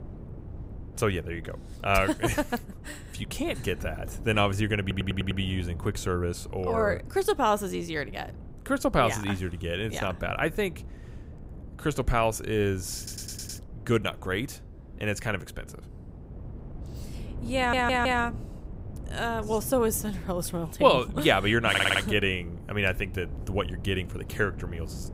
so yeah, there you go. Uh, if you can't get that, then obviously you're going to be using quick service or, or Crystal Palace is easier to get. Crystal Palace yeah. is easier to get, and it's yeah. not bad. I think Crystal Palace is good, not great, and it's kind of expensive. Yeah. Uh, well, so is Cinderella's Royalty. Well, yeah, but you're not getting. I mean, I think that the, what you're getting for the character meals is